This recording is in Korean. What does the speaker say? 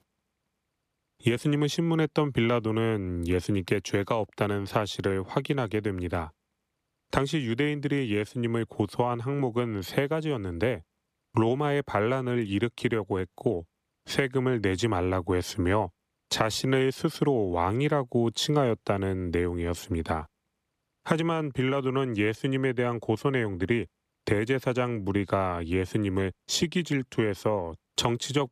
예수님을 신문했던 빌라도는 예수님께 죄가 없다는 사실을 확인하게 됩니다 당시 유대인들이 예수님을 고소한 항목은 세 가지였는데 로마의 반란을 일으키려고 했고 세금을 내지 말라고 했으며 자신을 스스로 왕이라고 칭하였다는 내용이었습니다 하지만 빌라도는 예수님에 대한 고소 내용들이 대제사장 무리가 예수님을 시기 질투에서 정치적